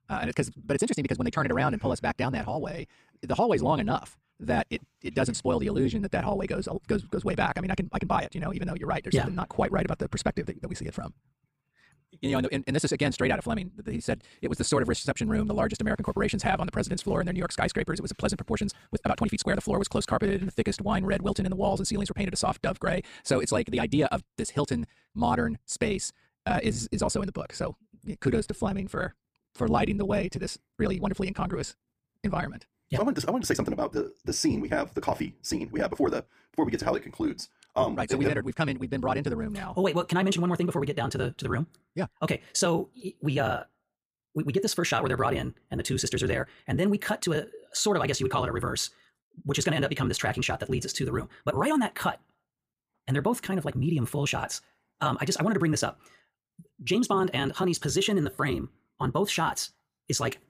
and it, cause, but it's interesting because when they turn it around and pull us back down that hallway the hallway's long enough that it it doesn't spoil the illusion that that hallway goes goes goes way back i mean i can i can buy it you know even though you're right there's yeah. something not quite right about the perspective that that we see it from you know and the, and, and this is again straight out of fleming that he said it was the sort of reception room the largest american corporations have on the president's floor in their new york skyscrapers it was of pleasant proportions with about twenty feet square, the floor was close carpeted in the thickest wine red Wilton, and the walls and ceilings were painted a soft dove gray. So it's like the idea of this Hilton modern space uh, is is also in the book. So you know, kudos to Fleming for for lighting the way to this really wonderfully incongruous environment. Yeah. So I wanted to I wanted to say something about the the scene we have the coffee scene we have before the. Before we get to how it concludes. Um, right. So it, we've it, entered, we've come in, we've been brought into the room now. Oh, wait, well, can I mention one more thing before we get down to the, to the room? Yeah. Okay. So we, uh, we, we get this first shot where they're brought in and the two sisters are there. And then we cut to a sort of, I guess you would call it a reverse, which is going to end up becoming this tracking shot that leads us to the room. But right on that cut, and they're both kind of like medium full shots. Um, I just I wanted to bring this up. James Bond and Honey's position in the frame on both shots is like